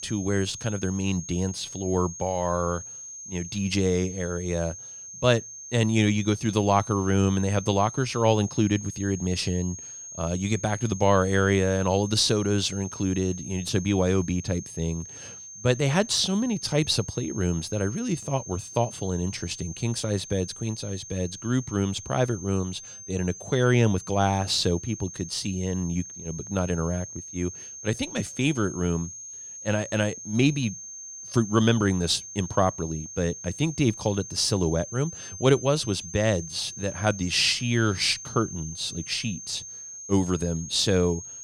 to where's kind of their main dance floor bar you know dj area but and you know you go through the locker room and they have the lockers are all included with your admission uh, you get back to the bar area and all of the sodas are included you know it's a byob type thing but they had so many types of plate rooms that i really thought were thoughtful and interesting king size beds queen size beds group rooms private rooms they had an aquarium with glass so people could see in you, you know but not interact with you but i think my favorite room and i and i maybe remembering this improperly but i think dave called it the silhouette room what it was was beds that had these sheer sh- curtains like sheets over them so